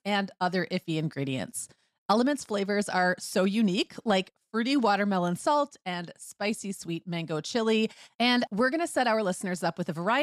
and other iffy ingredients. Element's flavors are so unique, like fruity watermelon salt and spicy sweet mango chili. And we're going to set our listeners up with a